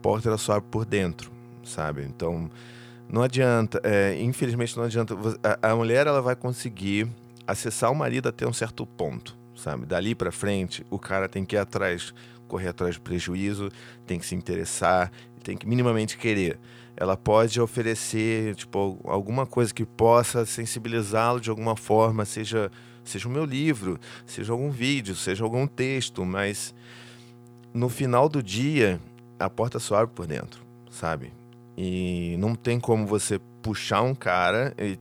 porta ela só abre por dentro, sabe? Então não adianta, é, infelizmente não adianta, a, a mulher ela vai conseguir acessar o marido até um certo ponto, sabe? Dali para frente, o cara tem que ir atrás, correr atrás do prejuízo, tem que se interessar, tem que minimamente querer. Ela pode oferecer, tipo, alguma coisa que possa sensibilizá-lo de alguma forma. Seja, seja o meu livro, seja algum vídeo, seja algum texto. Mas no final do dia, a porta sobe por dentro, sabe? E não tem como você puxar um cara e